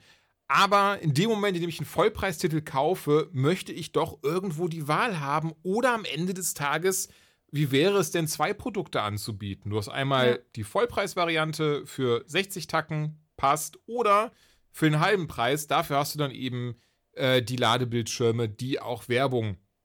aber in dem Moment, in dem ich einen Vollpreistitel kaufe, möchte ich doch irgendwo die Wahl haben oder am Ende des Tages, wie wäre es denn, zwei Produkte anzubieten? Du hast einmal ja. die Vollpreisvariante für 60 Tacken, passt, oder für einen halben Preis, dafür hast du dann eben äh, die Ladebildschirme, die auch Werbung